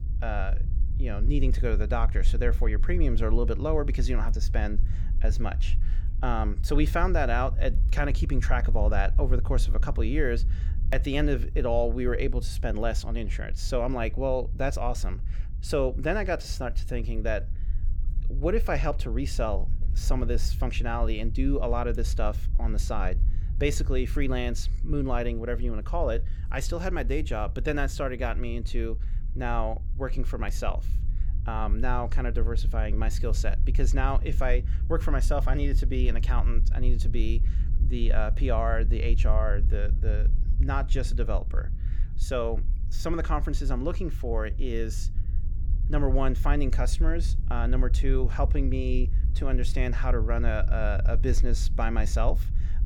you know needing to go to the doctor so therefore your premiums are a little bit lower because you don't have to spend as much um, so we found that out at kind of keeping track of all that over the course of a couple of years. At the end of it all, we were able to spend less on insurance. So I'm like, well, that's awesome. So then I got to start to thinking that what if I helped to resell some of this functionality and do a lot of this stuff on the side? Basically, freelance, moonlighting, whatever you want to call it. I still had my day job, but then that started got me into now working for myself. Um, now kind of diversifying my skill set because now if i work for myself i needed to be an accountant i needed to be the uh, pr the hr the the not just a developer so some of the conferences i'm looking for is number one finding customers uh, number two helping me to understand how to run a, a, a business by myself